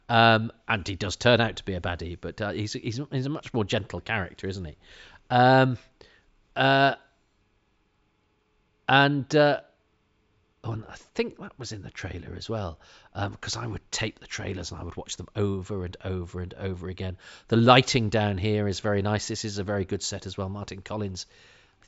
um, and he does turn out to be a baddie but uh, he's, he's, he's a much more gentle character isn't he um, uh, and, uh, oh, and I think that was in the trailer as well because um, i would tape the trailers and i would watch them over and over and over again the lighting down here is very nice this is a very good set as well martin collins i